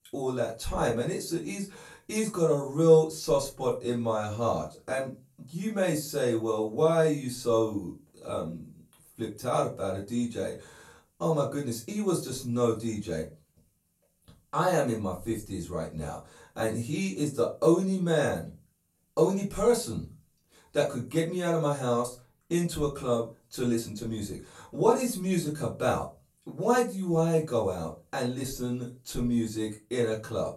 all that time. and it's a, he's, he's got a real soft spot in my heart. and you may say, well, why are you so um, flipped out about a dj? oh, my goodness, he was just no dj. i am in my 50s right now, and he is the only man, only person, that could get me out of my house into a club to listen to music what is music about why do i go out and listen to music in a club